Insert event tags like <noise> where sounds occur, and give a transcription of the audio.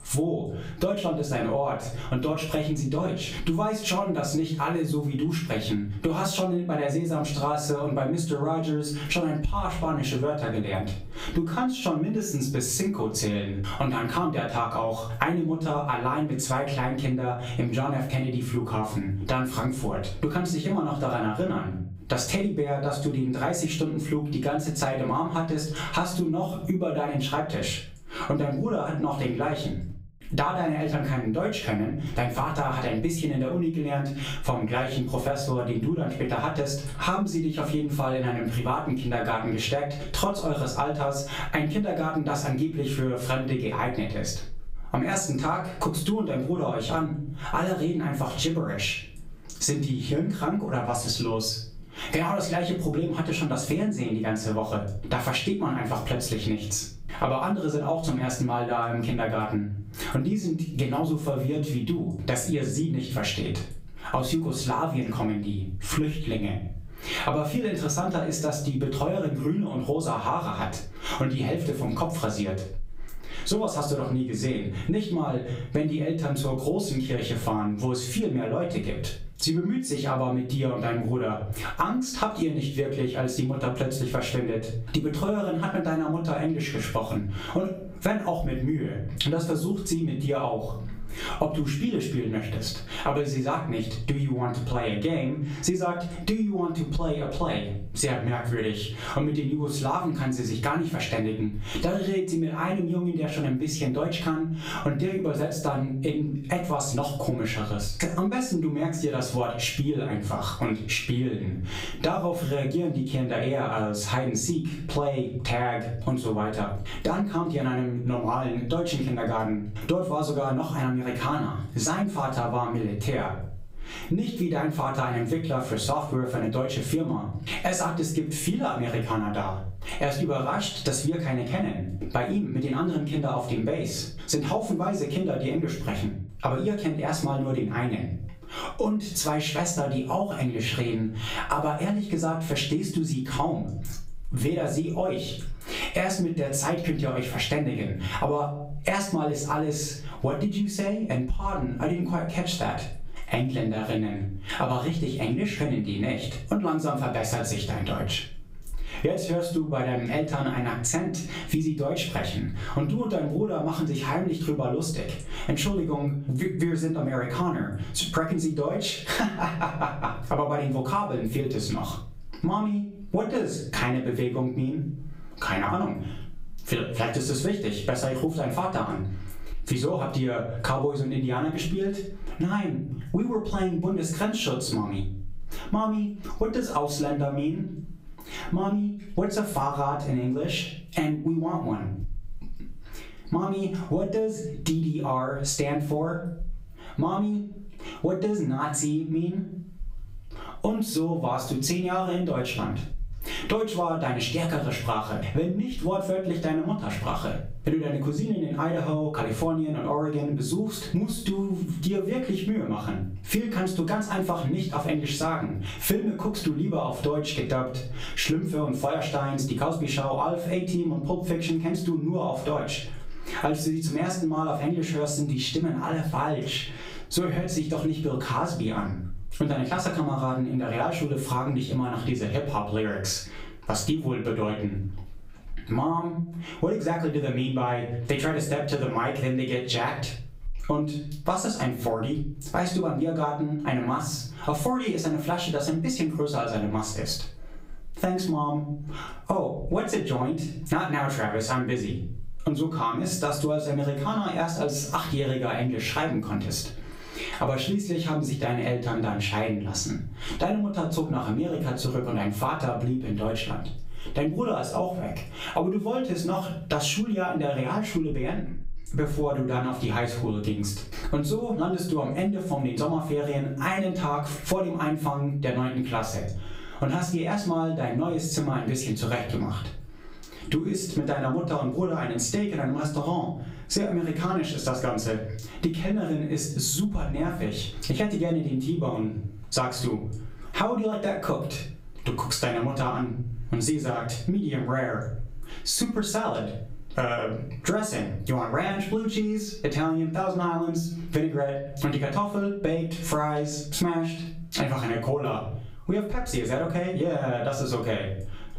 wo. Deutschland ist ein Ort und dort sprechen sie Deutsch. Du weißt schon, dass nicht alle so wie du sprechen. Du hast schon bei der Sesamstraße und bei Mr. Rogers schon ein paar spanische Wörter gelernt. Du kannst schon mindestens bis Cinco zählen. Und dann kam der Tag auch. Eine Mutter allein mit zwei Kleinkinder im John F. Kennedy Flughafen. Dann Frankfurt. Du kannst dich immer noch daran erinnern. Das Teddybär, das du den 30-Stunden-Flug die ganze Zeit im Arm hattest, hast du noch über deinen Schreibtisch. Und dein Bruder hat noch den gleichen. Da deine Eltern keinen Deutsch können, dein Vater hat ein bisschen in der Uni gelernt, vom gleichen Professor, den du dann später hattest, haben sie dich auf jeden Fall in einem privaten Kindergarten gesteckt, trotz eures Alters, ein Kindergarten, das angeblich für Fremde geeignet ist. Am ersten Tag guckst du und dein Bruder euch an. Alle reden einfach gibberisch. Sind die hirnkrank oder was ist los? Genau das gleiche Problem hatte schon das Fernsehen die ganze Woche. Da versteht man einfach plötzlich nichts. Aber andere sind auch zum ersten Mal da im Kindergarten und die sind genauso verwirrt wie du, dass ihr sie nicht versteht. Aus Jugoslawien kommen die Flüchtlinge. Aber viel interessanter ist, dass die Betreuerin grüne und rosa Haare hat und die Hälfte vom Kopf rasiert. Sowas hast du doch nie gesehen, nicht mal, wenn die Eltern zur großen Kirche fahren, wo es viel mehr Leute gibt. Sie bemüht sich aber mit dir und deinem Bruder. Angst habt ihr nicht wirklich, als die Mutter plötzlich verschwindet. Die Betreuerin hat mit deiner Mutter Englisch gesprochen, und wenn auch mit Mühe, und das versucht sie mit dir auch. Ob du Spiele spielen möchtest, aber sie sagt nicht, Do you want to play a game? Sie sagt, Do you want to play a play? Sehr merkwürdig. Und mit den Jugoslawen kann sie sich gar nicht verständigen. Da redet sie mit einem Jungen, der schon ein bisschen Deutsch kann, und der übersetzt dann in etwas noch komischeres. Am besten du merkst dir das Wort Spiel einfach und spielen. Darauf reagieren die Kinder eher als Hide and Seek, Play, Tag und so weiter. Dann kamt ihr an einem normalen deutschen Kindergarten. Dort war sogar noch ein Amerikaner. Sein Vater war Militär. Nicht wie dein Vater ein Entwickler für Software für eine deutsche Firma. Er sagt, es gibt viele Amerikaner da. Er ist überrascht, dass wir keine kennen. Bei ihm, mit den anderen Kindern auf dem Base, sind haufenweise Kinder, die Englisch sprechen. Aber ihr kennt erstmal nur den einen. Und zwei Schwestern, die auch Englisch reden. Aber ehrlich gesagt, verstehst du sie kaum. Weder sie euch. Erst mit der Zeit könnt ihr euch verständigen. Aber erstmal ist alles... What did you say? And pardon, I didn't quite catch that. Engländerinnen, aber richtig Englisch können die nicht. Und langsam verbessert sich dein Deutsch. Jetzt hörst du bei deinen Eltern einen Akzent, wie sie Deutsch sprechen. Und du und dein Bruder machen sich heimlich drüber lustig. Entschuldigung, w- wir sind Amerikaner. Sprechen sie Deutsch? <laughs> aber bei den Vokabeln fehlt es noch. Mommy, what does keine Bewegung mean? Keine Ahnung. Vielleicht ist es wichtig. Besser, ich rufe deinen Vater an. Wieso habt ihr Cowboys und Indianer gespielt? Nein. We were playing Bundesgrenzschutz, Mommy. Mommy, what does Ausländer mean? Mommy, what's a Fahrrad in English and we want one? Mommy, what does DDR stand for? Mommy, what does Nazi mean? Und so warst du zehn Jahre in Deutschland. Deutsch war deine stärkere Sprache, wenn nicht wortwörtlich deine Muttersprache. Wenn du deine Cousinen in Idaho, Kalifornien und Oregon besuchst, musst du dir wirklich Mühe machen. Viel kannst du ganz einfach nicht auf Englisch sagen. Filme guckst du lieber auf Deutsch gedubbt. Schlümpfe und Feuersteins, die Cosby Show, Alf A-Team und Pulp Fiction kennst du nur auf Deutsch. Als du sie zum ersten Mal auf Englisch hörst, sind die Stimmen alle falsch. So hört sich doch nicht Bill Cosby an. Und deine Klassenkameraden in der Realschule fragen dich immer nach diese Hip-Hop-Lyrics. Was die wohl bedeuten. Mom. What exactly do they mean by they try to step to the mic, then they get jacked? Und was ist ein 40? Weißt du beim Biergarten, eine Mass? A 40 ist eine Flasche, das ein bisschen größer als eine Mass ist. Thanks, Mom. Oh, what's a joint? Not now, Travis, I'm busy. Und so kam es, dass du als Amerikaner erst als Achtjähriger Englisch schreiben konntest. Aber schließlich haben sich deine Eltern dann scheiden lassen. Deine Mutter zog nach Amerika zurück und dein Vater blieb in Deutschland. Dein Bruder ist auch weg. Aber du wolltest noch das Schuljahr in der Realschule beenden, bevor du dann auf die Highschool gingst. Und so landest du am Ende von den Sommerferien einen Tag vor dem Einfang der 9. Klasse und hast dir erstmal dein neues Zimmer ein bisschen zurechtgemacht. Du isst mit deiner Mutter und Bruder einen Steak in einem Restaurant. Sehr amerikanisch ist das Ganze. Die Kellnerin ist super nervig. Ich hätte gerne den T-Bone, sagst du. How would you like that cooked? Du guckst deine Mutter an. And sie sagt, medium rare. Super salad. Uh, dressing. You want ranch, blue cheese, Italian, thousand islands, vinaigrette. Und die Kartoffel, baked, fries, smashed. Einfach eine Cola. We have Pepsi, is that okay? Yeah, das that is okay.